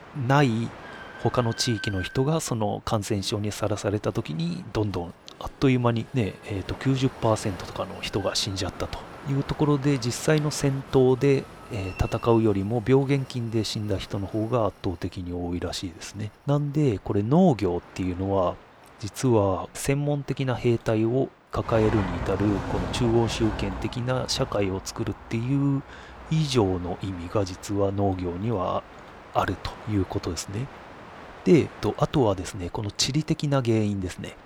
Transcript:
ない他の地域の人がその感染症にさらされた時にどんどんあっという間にねえー、と90%とかの人が死んじゃったというところで実際の戦闘でえー、戦うよりも病原菌で死んだ人の方が圧倒的に多いらしいですね。なんで、これ農業っていうのは、実は専門的な兵隊を抱えるに至る、この中央集権的な社会を作るっていう以上の意味が実は農業にはあるということですね。で、えっと、あとはですね、この地理的な原因ですね